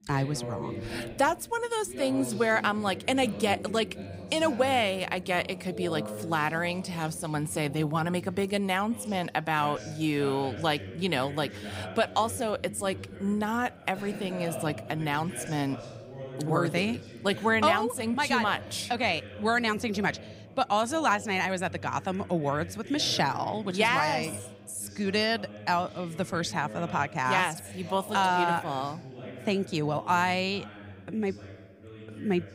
I was wrong. That's one of those things where I'm like, and I get like, in a way, I get it could be like flattering to have someone say they want to make a big announcement about you. Like, you know, like, but also it's like not everything is like announcement worthy. worthy. Like, we're announcing oh, my too God. much. Okay. We're announcing too much. But also last night I was at the Gotham Awards with Michelle, which yes. is why I scooted out of the first half of the podcast. Yes. You both looked uh, beautiful. Thank you. Well, I, my, my,